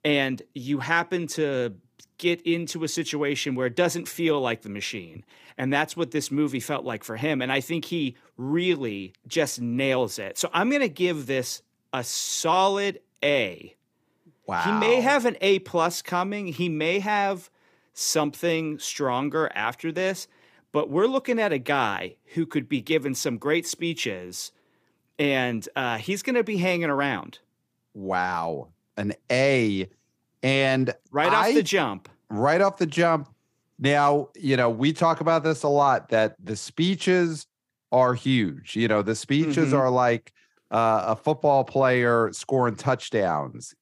and you happen to, Get into a situation where it doesn't feel like the machine, and that's what this movie felt like for him. And I think he really just nails it. So I'm gonna give this a solid A. Wow, he may have an A plus coming, he may have something stronger after this. But we're looking at a guy who could be given some great speeches, and uh, he's gonna be hanging around. Wow, an A and right off I, the jump right off the jump now you know we talk about this a lot that the speeches are huge you know the speeches mm-hmm. are like uh, a football player scoring touchdowns